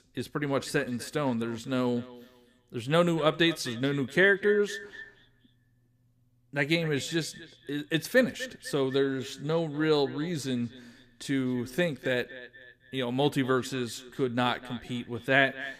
is pretty much set in stone. There's no there's no new updates, there's no new characters. That game is just it, it's finished. So there's no real reason to think that you know multiverses could not compete with that.